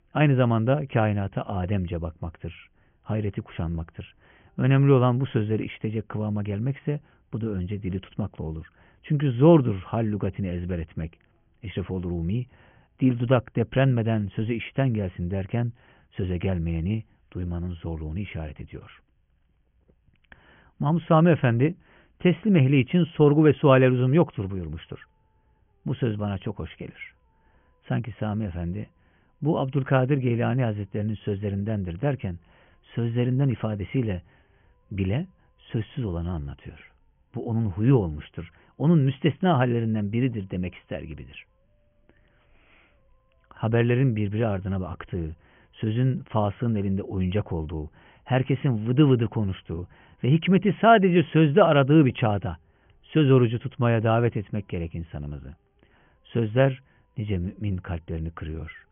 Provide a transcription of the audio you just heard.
aynı zamanda kainata ademce bakmaktır. Hayreti kuşanmaktır. Önemli olan bu sözleri işleyecek kıvama gelmekse bu da önce dili tutmakla olur. Çünkü zordur hal lügatini ezber etmek. Eşref olur Rumi, dil dudak deprenmeden sözü işten gelsin derken söze gelmeyeni duymanın zorluğunu işaret ediyor. Mahmut Sami Efendi, teslim ehli için sorgu ve sualer uzun yoktur buyurmuştur. Bu söz bana çok hoş gelir. Sanki Sami Efendi bu Abdülkadir Geylani Hazretleri'nin sözlerindendir derken sözlerinden ifadesiyle bile sözsüz olanı anlatıyor. Bu onun huyu olmuştur. Onun müstesna hallerinden biridir demek ister gibidir. Haberlerin birbiri ardına baktığı, sözün fasığın elinde oyuncak olduğu, herkesin vıdı vıdı konuştuğu ve hikmeti sadece sözde aradığı bir çağda söz orucu tutmaya davet etmek gerek insanımızı. Sözler nice mümin kalplerini kırıyor